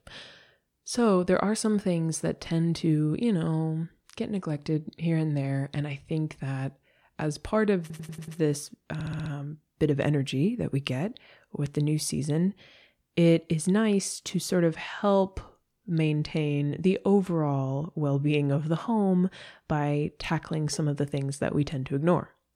So, there are some things that tend to, you know, get neglected here and there and I think that as part of this um, bit of energy that we get with the new season it is nice to sort of help maintain the overall well-being of the home by tackling some of the things that we tend to ignore